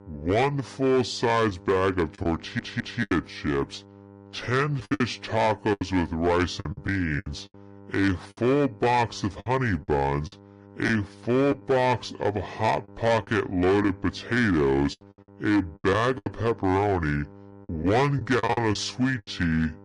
one full size bag of tortilla chips ten fish tacos with rice and beans a full box of honey buns a full box of hot pocket loaded potatoes a bag of pepperoni one gallon of sweet tea